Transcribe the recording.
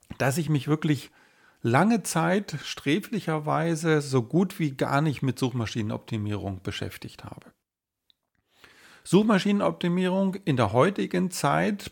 dass ich mich wirklich lange Zeit sträflicherweise so gut wie gar nicht mit Suchmaschinenoptimierung beschäftigt habe. Suchmaschinenoptimierung in der heutigen Zeit